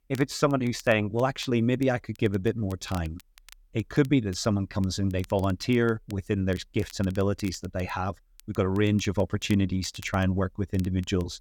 if it's someone who's saying well actually maybe i could give a bit more time it could be that someone comes and they volunteer within their gifts and abilities that they have we've got a range of opportunities to try and work with individuals